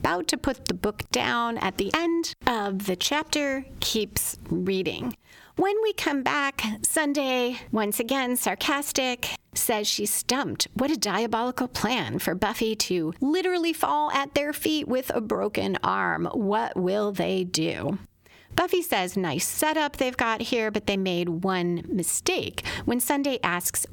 to put the book down at the end of the chapter keeps reading. When we come back, Sunday, once again, sarcastic. Says she's stumped. What a diabolical plan for Buffy to literally fall at their feet with a broken arm. What will they do? Buffy says, nice setup they've got here, but they made one mistake. When Sunday asks